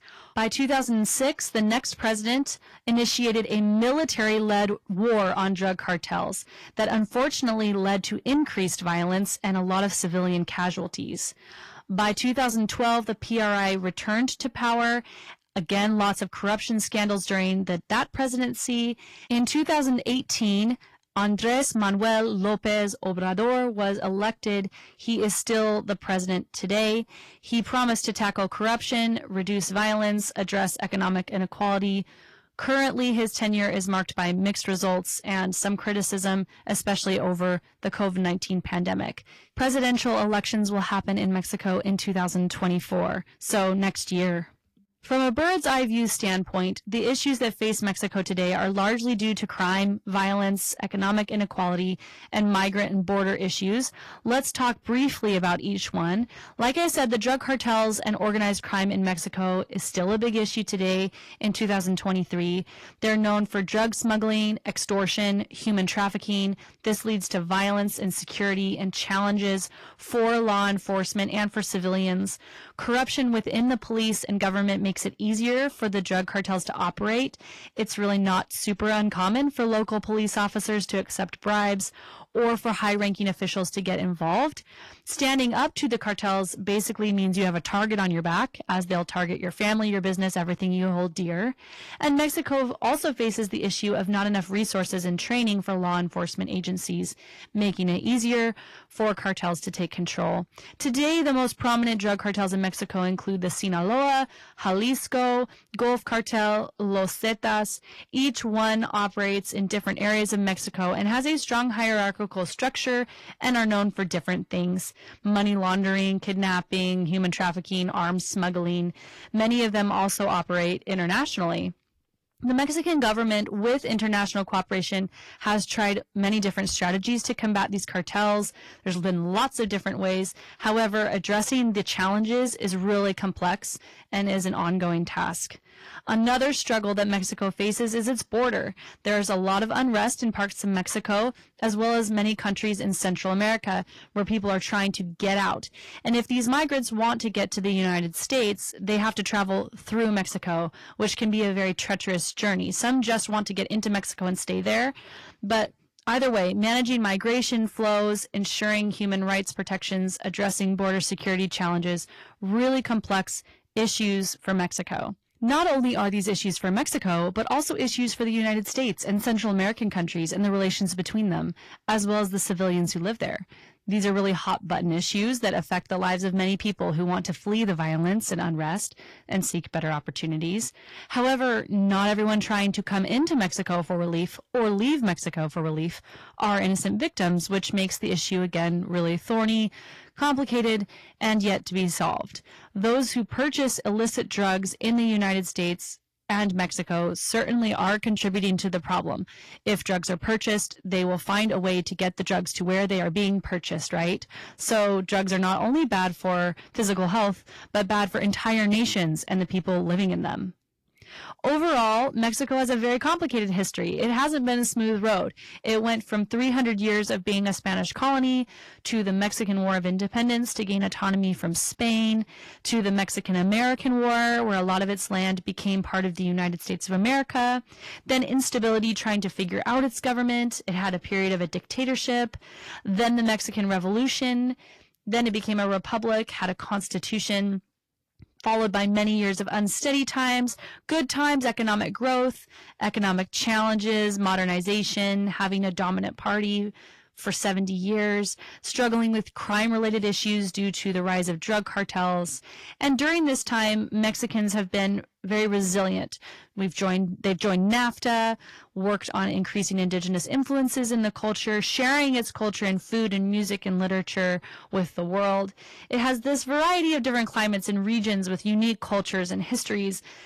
by 2006 the next president initiated a military led war on drug cartels that unfortunately led to increased violence and a lot of civilian casualties by 2012 the PRI returned to power again lots of corruption scandals during the, that presidency in 2018 Andres Manuel Lopez Obrador was elected he is still the president today he promised to tackle corruption reduce violence address economic inequality Currently, his tenure is marked by mixed results and some criticism, especially over the COVID 19 pandemic. Presidential elections will happen in Mexico in 2024, so next year. From a bird's eye view standpoint, the issues that face Mexico today are largely due to crime, violence, economic inequality, and migrant and border issues. Let's talk briefly about each one. Like I said, the drug cartels and organized crime in Mexico is still a big issue today in 2023. They're known for drug smuggling, extortion, human trafficking. This leads to violence and security and challenges for law enforcement and for civilians. Corruption within the police and government may makes it easier for the drug cartels to operate. It's really not super uncommon for local police officers to accept bribes or for high-ranking officials to get involved. Standing up to the cartels basically means you have a target on your back as they'll target your family, your business, everything you hold dear. And Mexico also faces the issue of not enough resources and training for law enforcement agencies, making it easier for cartels to take control. Today, the most prominent drug cartels in Mexico include the Sinaloa, Lisco, Gulf Cartel, Los Zetas, each one operates in different areas of Mexico and has a strong hierarchical structure and are known for different things: money laundering, kidnapping, human trafficking, arms smuggling. Many of them also operate internationally. The Mexican government, with international cooperation, has tried many different strategies to combat these cartels. There's been lots of different ways. However, addressing the challenges is really complex and is an ongoing task. Another struggle that Mexico faces is its border. There is a lot of unrest in parts of Mexico, as well as many countries in Central America, where people are trying to get out. And if these migrants want to get to the United States, they have to travel through Mexico, which can be a very treacherous journey. Some just want to get into Mexico and stay there. But either way, managing migration flows, ensuring human rights protections, addressing border security challenges, really complex issues for Mexico. Not only are these issues for Mexico, but also issues for the United States and Central American countries and the relations between them, as well as the civilians who live there. These are really hot button issues that affect the lives of many people who want to flee the violence and unrest and seek better opportunities. However, not everyone trying to come into Mexico for relief or leave Mexico for relief are innocent victims, which makes the issue, again, really thorny. Complicated and yet to be solved. Those who purchase illicit drugs in the United States and Mexico certainly are contributing to the problem. If drugs are purchased, they will find a way to get the drugs to where they are being purchased, right? So, drugs are not only bad for physical health, but bad for entire nations and the people living in them. Overall, Mexico has a very complicated history. It hasn't been a smooth road. It went from 300 years of being a Spanish colony to the Mexican War of Independence to gain autonomy from Spain, to the Mexican American War, where a lot of its land became part of the United States of America, then instability trying to figure out its government. It had a period of a dictatorship, then the Mexican Revolution, then it became a republic, had a constitution. Followed by many years of unsteady times, good times, economic growth, economic challenges, modernization, having a dominant party for 70 years struggling with crime related issues due to the rise of drug cartels and during this time Mexicans have been very resilient we've joined they've joined nafta worked on increasing indigenous influences in the culture sharing its culture and food and music and literature with the world it has this variety of different climates and regions with unique cultures and histories